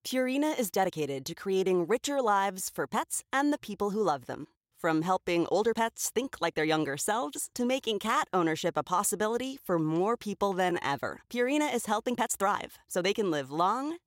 Purina is dedicated to creating richer lives for pets and the people who love them. From helping older pets think like their younger selves to making cat ownership a possibility for more people than ever. Purina is helping pets thrive so they can live long,